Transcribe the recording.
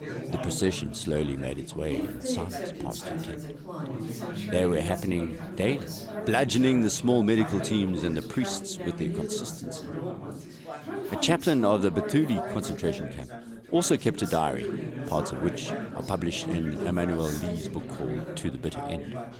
The procession slowly made its way in silence past her tent. They were happening daily, bludgeoning the small medical teams and the priests with their consistency. A chaplain of the Bethuli concentration camp also kept a diary, parts of which are published in Emmanuel Lee's book called To the Bitter End.